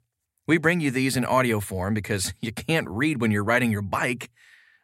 We bring you these in audio form because you can't read when you're riding your bike